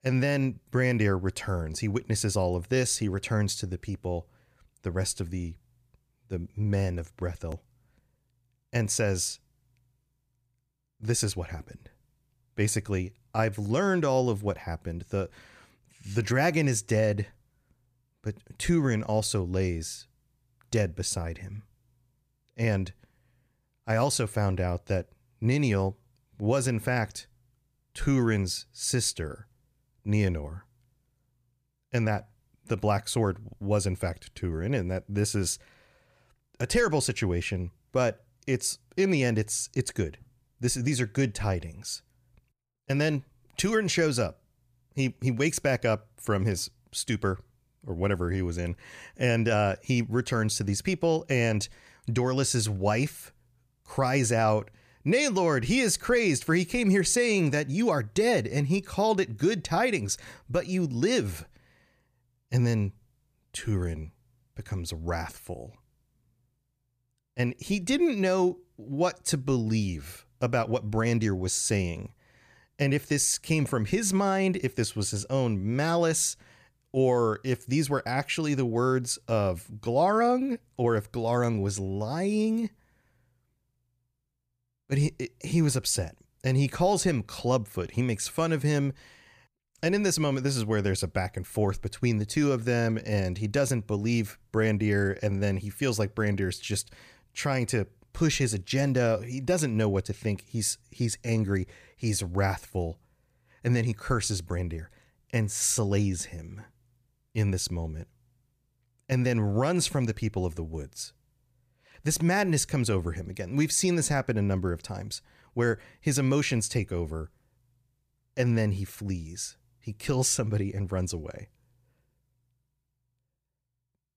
And then Brandir returns. He witnesses all of this. He returns to the people, the rest of the, the men of Brethel. And says, this is what happened. Basically, I've learned all of what happened. The the dragon is dead, but Turin also lays dead beside him. And I also found out that Niniel was in fact Turin's sister, Neonor. And that the black sword was in fact Turin, and that this is a terrible situation, but it's in the end it's it's good. This is these are good tidings. And then Turin shows up. He he wakes back up from his stupor or whatever he was in. And uh, he returns to these people and Dorlis's wife cries out, "Nay lord, he is crazed for he came here saying that you are dead and he called it good tidings, but you live." And then Turin becomes wrathful. And he didn't know what to believe about what Brandir was saying. And if this came from his mind, if this was his own malice, or if these were actually the words of Glarung, or if Glarung was lying. But he he was upset. And he calls him Clubfoot. He makes fun of him. And in this moment, this is where there's a back and forth between the two of them. And he doesn't believe Brandir. And then he feels like Brandir's just. Trying to push his agenda. He doesn't know what to think. He's, he's angry. He's wrathful. And then he curses Brandir and slays him in this moment and then runs from the people of the woods. This madness comes over him again. We've seen this happen a number of times where his emotions take over and then he flees. He kills somebody and runs away.